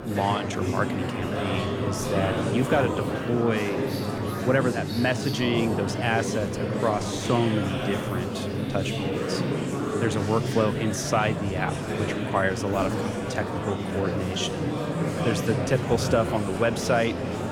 launch or marketing campaign is that you've got to deploy whatever that messaging, those assets across so many different touch points. There's a workflow inside the app, which requires a lot of kind of technical coordination. There's the typical stuff on the website.